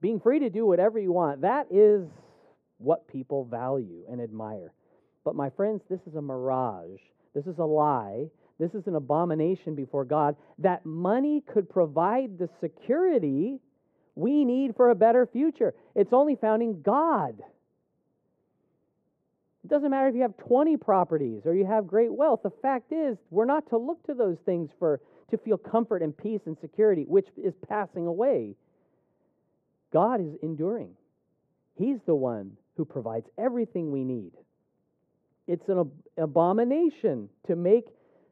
being free to do whatever you want. That is what people value and admire. But my friends, this is a mirage. This is a lie. This is an abomination before God that money could provide the security we need for a better future. It's only found in God. It doesn't matter if you have 20 properties or you have great wealth. The fact is, we're not to look to those things for, to feel comfort and peace and security, which is passing away. God is enduring, He's the one who provides everything we need it's an abomination to make